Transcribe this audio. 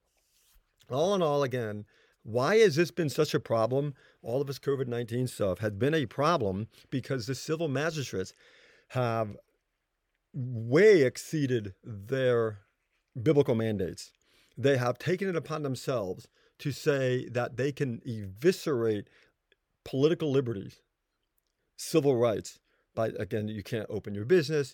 all in all, again, why has this been such a problem? All of this COVID 19 stuff has been a problem because the civil magistrates have way exceeded their biblical mandates, they have taken it upon themselves. To say that they can eviscerate political liberties, civil rights, by again, you can't open your business.